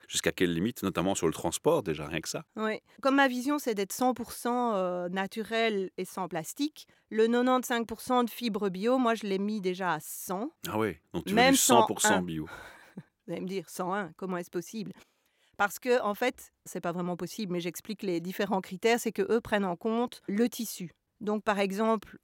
jusqu'à quelle limite, notamment sur le transport, déjà rien que ça. Oui. Comme ma vision c'est d'être 100% naturel et sans plastique, le 95% de fibres bio, moi je l'ai mis déjà à 100%. Ah oui, Donc tu Même veux du 100% 1001. bio. Vous allez me dire 101, comment est-ce possible parce que en fait, c'est pas vraiment possible mais j'explique les différents critères, c'est que eux prennent en compte le tissu. Donc par exemple,